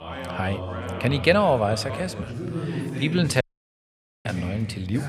Hej, kan I genoverveje sarkasme? Bibelen taler tungen er nøglen til liv